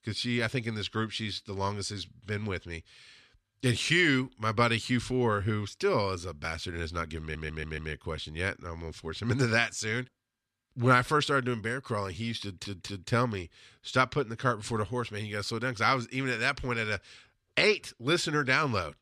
she i think in this group she's the longest has been with me and hugh my buddy hugh four who still is a bastard and has not given me a question yet And i'm going to force him into that soon when i first started doing bear crawling he used to tell me stop putting the cart before the horse man he got so down because i was even at that point at a eight listener download